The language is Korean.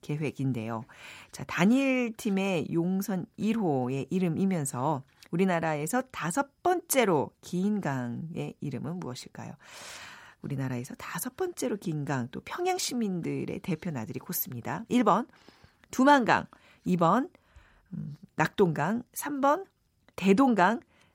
계획인데요. 자, 단일팀의 용선 1호의 이름이면서, 우리나라에서 다섯 번째로 긴 강의 이름은 무엇일까요? 우리나라에서 다섯 번째로 긴 강, 또 평양 시민들의 대표나들이 콧습니다. 1번, 두만강, 2번, 낙동강, 3번, 대동강,